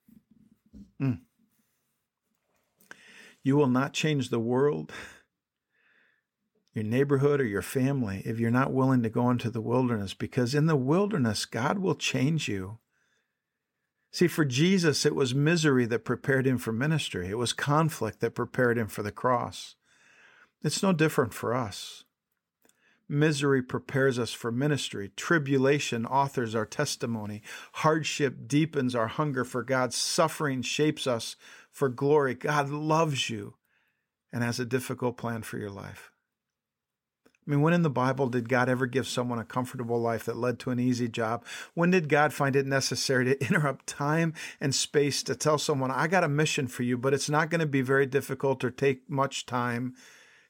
Mm. You will not change the world, your neighborhood, or your family if you're not willing to go into the wilderness. Because in the wilderness, God will change you. See, for Jesus, it was misery that prepared him for ministry. It was conflict that prepared him for the cross. It's no different for us. Misery prepares us for ministry. Tribulation authors our testimony. Hardship deepens our hunger for God. Suffering shapes us for glory. God loves you and has a difficult plan for your life. I mean, when in the Bible did God ever give someone a comfortable life that led to an easy job? When did God find it necessary to interrupt time and space to tell someone, I got a mission for you, but it's not going to be very difficult or take much time.